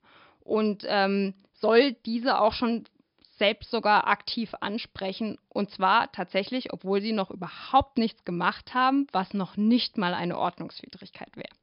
und ähm, soll diese auch schon selbst sogar aktiv ansprechen, und zwar tatsächlich, obwohl sie noch überhaupt nichts gemacht haben, was noch nicht mal eine Ordnungswidrigkeit wäre.